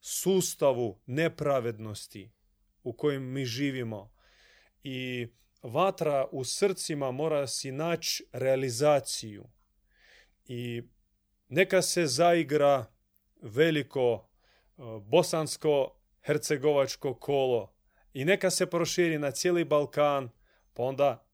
sustavu nepravednosti u kojem mi živimo. I vatra u srcima mora si naći realizaciju. I neka se zaigra veliko bosansko-hercegovačko kolo, i neka se proširi na cijeli Balkan, pa onda